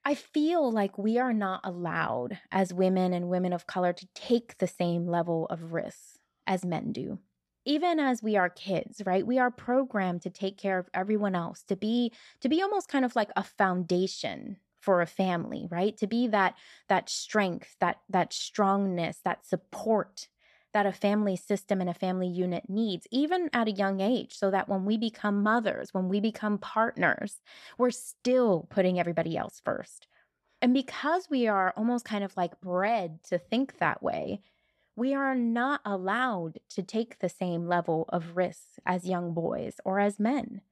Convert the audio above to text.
I feel like we are not allowed as women and women of color to take the same level of risks as men do. Even as we are kids, right? We are programmed to take care of everyone else, to be to be almost kind of like a foundation for a family, right? To be that that strength, that, that strongness, that support. That a family system and a family unit needs, even at a young age, so that when we become mothers, when we become partners, we're still putting everybody else first. And because we are almost kind of like bred to think that way, we are not allowed to take the same level of risks as young boys or as men.